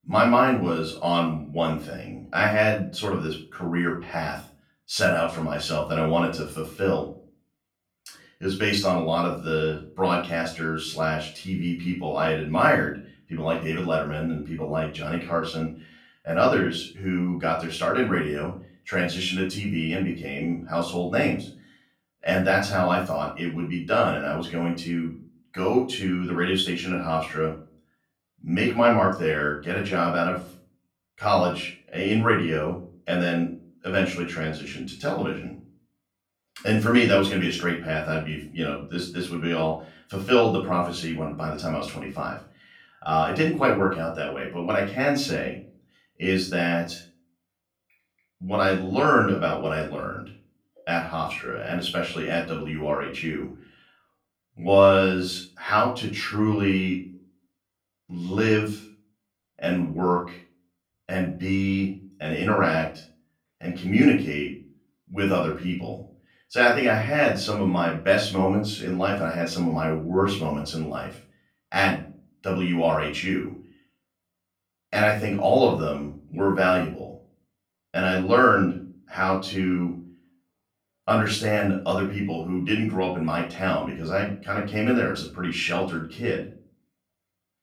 my mind was on one thing i had sort of this career path set out for myself that i wanted to fulfill it was based on a lot of the broadcasters slash tv people i had admired people like david letterman and people like johnny carson and others who got their start in radio transitioned to tv and became household names and that's how i thought it would be done and i was going to go to the radio station at hofstra make my mark there get a job out of college in radio and then eventually transition to television and for me that was going to be a straight path i'd be you know this this would be all fulfilled the prophecy when, by the time i was 25 uh, it didn't quite work out that way but what i can say is that what I learned about what I learned at Hofstra and especially at WRHU was how to truly live and work and be and interact and communicate with other people. So I think I had some of my best moments in life and I had some of my worst moments in life at WRHU. And I think all of them were valuable. And I learned how to understand other people who didn't grow up in my town because I kind of came in there as a pretty sheltered kid.